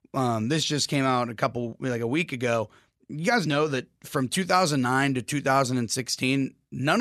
um this just came out a couple like a week ago you guys know that from 2009 to 2016